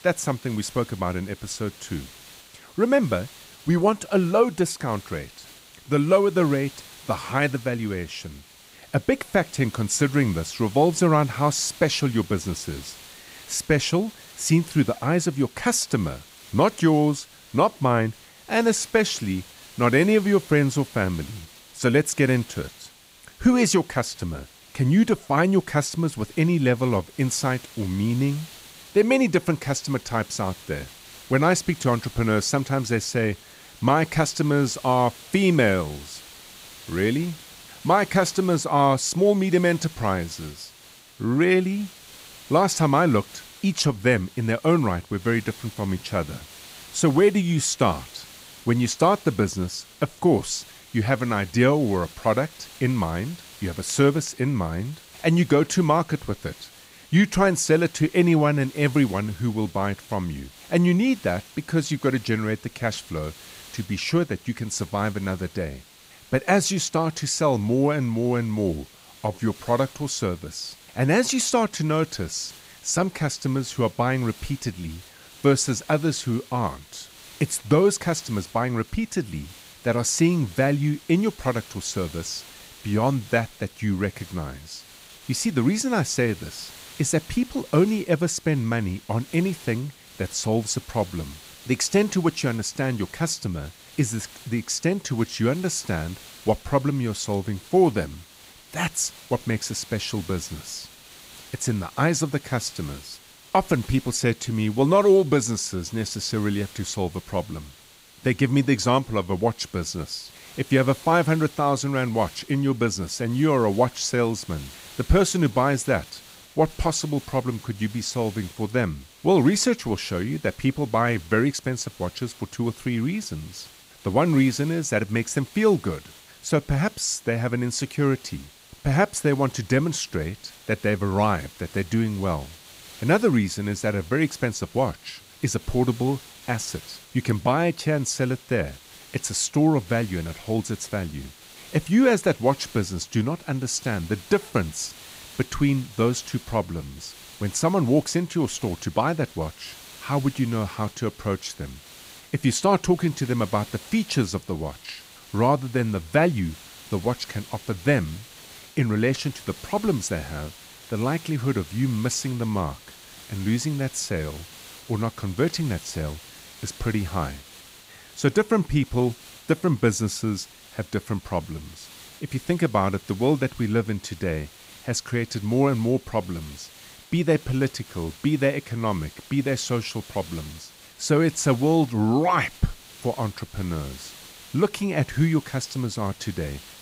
That's something we spoke about in episode two. Remember, we want a low discount rate. The lower the rate, the higher the valuation. A big factor in considering this revolves around how special your business is. Special, seen through the eyes of your customer, not yours, not mine, and especially not any of your friends or family. So let's get into it. Who is your customer? Can you define your customers with any level of insight or meaning? There are many different customer types out there. When I speak to entrepreneurs, sometimes they say, My customers are females. Really? My customers are small medium enterprises. Really? Last time I looked, each of them in their own right were very different from each other. So where do you start? When you start the business, of course, you have an idea or a product in mind, you have a service in mind, and you go to market with it. You try and sell it to anyone and everyone who will buy it from you. And you need that because you've got to generate the cash flow to be sure that you can survive another day. But as you start to sell more and more and more of your product or service, and as you start to notice some customers who are buying repeatedly versus others who aren't, it's those customers buying repeatedly that are seeing value in your product or service beyond that that you recognize. You see, the reason I say this. Is that people only ever spend money on anything that solves a problem? The extent to which you understand your customer is the extent to which you understand what problem you're solving for them. That's what makes a special business. It's in the eyes of the customers. Often people say to me, Well, not all businesses necessarily have to solve a problem. They give me the example of a watch business. If you have a 500,000 Rand watch in your business and you are a watch salesman, the person who buys that what possible problem could you be solving for them? Well, research will show you that people buy very expensive watches for two or three reasons. The one reason is that it makes them feel good. So perhaps they have an insecurity. Perhaps they want to demonstrate that they've arrived, that they're doing well. Another reason is that a very expensive watch is a portable asset. You can buy it here and sell it there. It's a store of value and it holds its value. If you, as that watch business, do not understand the difference, between those two problems. When someone walks into your store to buy that watch, how would you know how to approach them? If you start talking to them about the features of the watch, rather than the value the watch can offer them, in relation to the problems they have, the likelihood of you missing the mark and losing that sale, or not converting that sale, is pretty high. So, different people, different businesses have different problems. If you think about it, the world that we live in today has created more and more problems, be they political, be they economic, be they social problems. So it's a world ripe for entrepreneurs. Looking at who your customers are today,